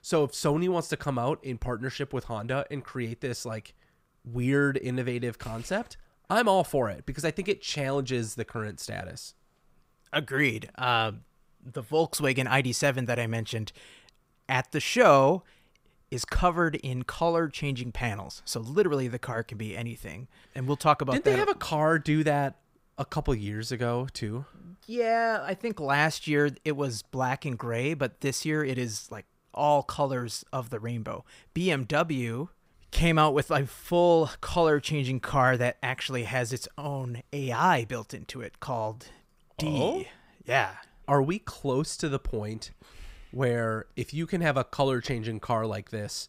So if Sony wants to come out in partnership with Honda and create this like weird innovative concept, I'm all for it because I think it challenges the current status. Agreed. Uh, the Volkswagen ID. Seven that I mentioned at the show is covered in color changing panels so literally the car can be anything and we'll talk about Didn't that Did they have a car do that a couple years ago too Yeah I think last year it was black and gray but this year it is like all colors of the rainbow BMW came out with a full color changing car that actually has its own AI built into it called D oh, Yeah are we close to the point where, if you can have a color changing car like this